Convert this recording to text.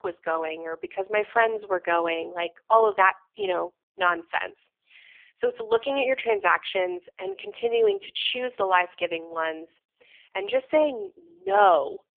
was going or because my friends were going like all of that, you know, nonsense. So it's looking at your transactions and continuing to choose the life-giving ones and just saying no